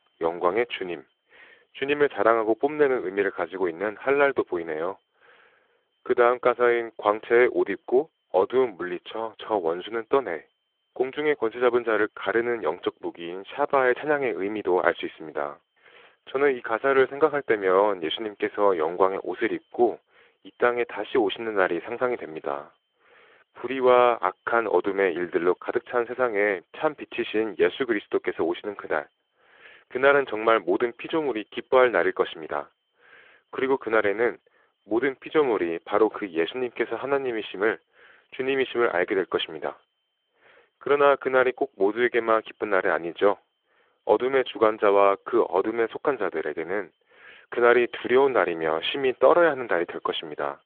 영광의 주님, 주님을 자랑하고 뽐내는 의미를 가지고 있는 한랄도 보이네요. 그 다음 가사인 광채에 옷 입고 어두운 물리쳐 저 원수는 떠내, 공중의 권세 잡은 자를 가르는 영적 무기인 샤바의 찬양의 의미도 알수 있습니다. 저는 이 가사를 생각할 때면 예수님께서 영광의 옷을 입고 이 땅에 다시 오시는 날이 상상이 됩니다. 불의와 악한 어둠의 일들로 가득 찬 세상에 참 빛이신 예수 그리스도께서 오시는 그날. 그날은 정말 모든 피조물이 기뻐할 날일 것입니다. 그리고 그날에는 모든 피조물이 바로 그 예수님께서 하나님이심을 주님이심을 알게 될 것입니다. 그러나 그날이 꼭 모두에게만 기쁜 날이 아니죠. 어둠의 주관자와 그 어둠에 속한 자들에게는 그날이 두려운 날이며 심히 떨어야 하는 날이 될 것입니다.